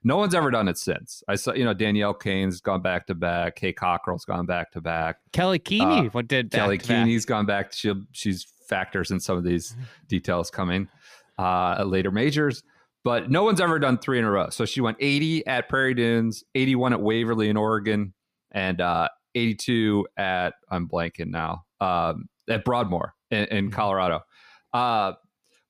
No one's ever done it since. I saw, you know, Danielle Kane's gone back to back. Kay Cockrell's gone back to back. Kelly Keeney. Uh, what did back Kelly to Keeney's back. gone back? She She's factors in some of these mm-hmm. details coming uh, later majors. But no one's ever done three in a row. So she went 80 at Prairie Dunes, 81 at Waverly in Oregon, and uh, 82 at, I'm blanking now, um, at Broadmoor in, in Colorado. Uh,